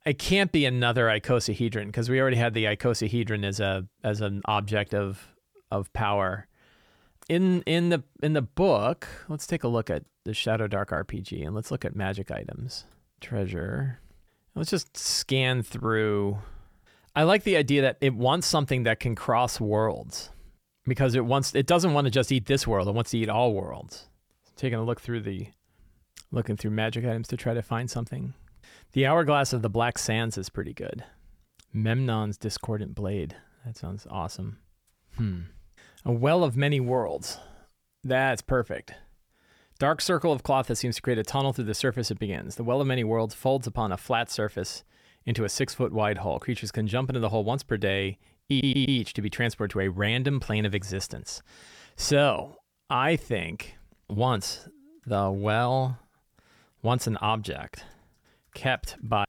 It can't be another icosahedron because we already had the icosahedron as, a, as an object of, of power. In, in, the, in the book, let's take a look at the Shadow Dark RPG and let's look at magic items, treasure. Let's just scan through. I like the idea that it wants something that can cross worlds because it, wants, it doesn't want to just eat this world, it wants to eat all worlds. So taking a look through the, looking through magic items to try to find something. The hourglass of the black sands is pretty good. Memnon's discordant blade. That sounds awesome. Hmm. A well of many worlds. That's perfect. Dark circle of cloth that seems to create a tunnel through the surface. It begins. The well of many worlds folds upon a flat surface into a six foot wide hole. Creatures can jump into the hole once per day, each to be transported to a random plane of existence. So, I think once the well, once an object. Kept by